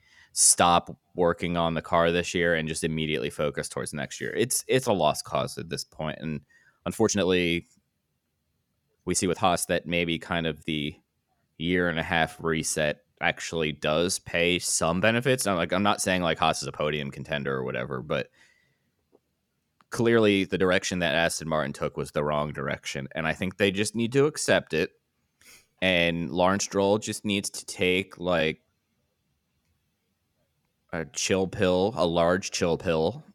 stop working on the car this year and just immediately focus towards next year. It's it's a lost cause at this point, and unfortunately, we see with Haas that maybe kind of the. Year and a half reset actually does pay some benefits. I'm, like, I'm not saying like Haas is a podium contender or whatever, but clearly the direction that Aston Martin took was the wrong direction. And I think they just need to accept it. And Lauren Stroll just needs to take like a chill pill, a large chill pill,